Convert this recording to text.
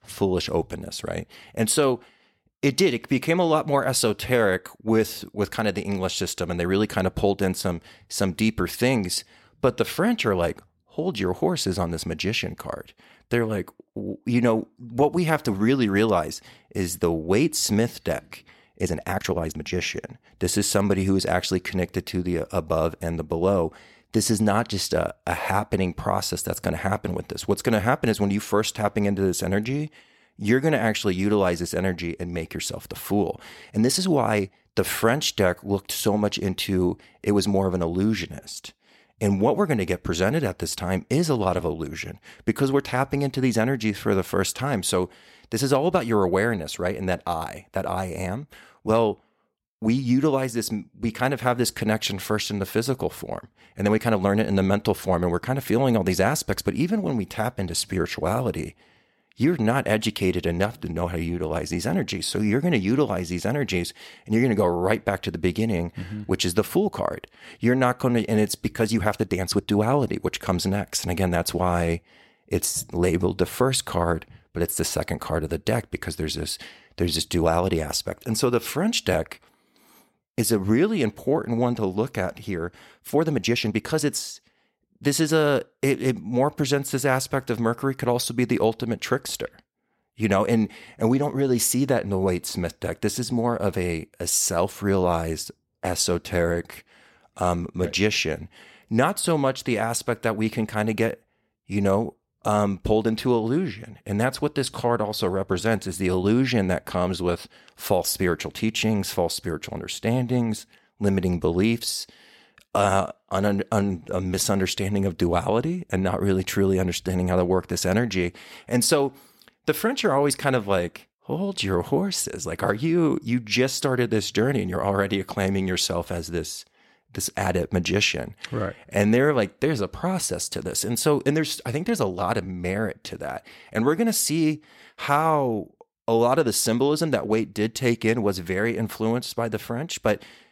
foolish openness right and so it did it became a lot more esoteric with with kind of the english system and they really kind of pulled in some some deeper things but the french are like hold your horses on this magician card they're like you know what we have to really realize is the wait smith deck is an actualized magician this is somebody who is actually connected to the above and the below this is not just a, a happening process that's going to happen with this. What's going to happen is when you first tapping into this energy, you're going to actually utilize this energy and make yourself the fool. And this is why the French deck looked so much into it was more of an illusionist. And what we're going to get presented at this time is a lot of illusion because we're tapping into these energies for the first time. So this is all about your awareness, right? And that I, that I am. Well, we utilize this, we kind of have this connection first in the physical form, and then we kind of learn it in the mental form. And we're kind of feeling all these aspects. But even when we tap into spirituality, you're not educated enough to know how to utilize these energies. So you're going to utilize these energies and you're going to go right back to the beginning, mm-hmm. which is the Fool card. You're not going to, and it's because you have to dance with duality, which comes next. And again, that's why it's labeled the first card, but it's the second card of the deck because there's this. There's this duality aspect, and so the French deck is a really important one to look at here for the magician because it's this is a it, it more presents this aspect of Mercury could also be the ultimate trickster, you know, and and we don't really see that in the White Smith deck. This is more of a a self realized esoteric um, magician, right. not so much the aspect that we can kind of get, you know. Um, pulled into illusion. And that's what this card also represents, is the illusion that comes with false spiritual teachings, false spiritual understandings, limiting beliefs, uh, un- un- a misunderstanding of duality, and not really truly understanding how to work this energy. And so the French are always kind of like, hold your horses. Like, are you, you just started this journey and you're already acclaiming yourself as this this added magician, right? And they're like, there's a process to this, and so, and there's, I think there's a lot of merit to that, and we're gonna see how a lot of the symbolism that weight did take in was very influenced by the French, but